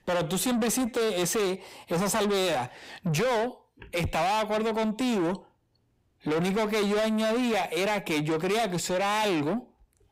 Pero tú siempre hiciste ese, esa salvedad. Yo estaba de acuerdo contigo, lo único que yo añadía era que yo creía que eso era algo,